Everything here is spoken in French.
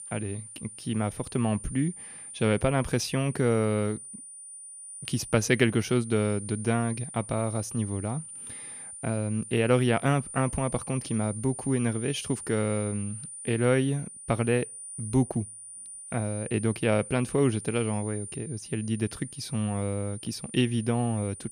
allez, qui m'a fortement plu, j'avais pas l'impression que, qu'il se passait quelque chose de, de dingue à part à ce niveau-là. Euh, et alors il y a un, un point par contre qui m'a beaucoup énervé, je trouve que Eloy parlait beaucoup. Euh, et donc il y a plein de fois où j'étais là genre ouais ok si elle dit des trucs qui sont euh, qui sont évidents euh,